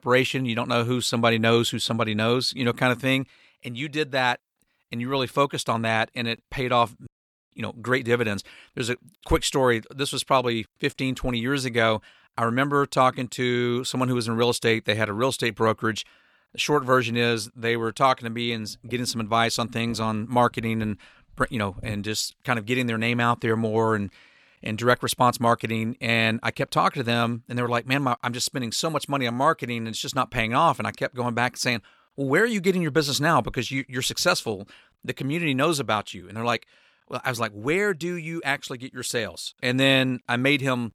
You don't know who somebody knows who somebody knows, you know kind of thing. And you did that and you really focused on that and it paid off you know great dividends. There's a quick story. this was probably 15, 20 years ago i remember talking to someone who was in real estate they had a real estate brokerage the short version is they were talking to me and getting some advice on things on marketing and you know and just kind of getting their name out there more and and direct response marketing and i kept talking to them and they were like man my, i'm just spending so much money on marketing and it's just not paying off and i kept going back and saying well, where are you getting your business now because you, you're successful the community knows about you and they're like well, i was like where do you actually get your sales and then i made him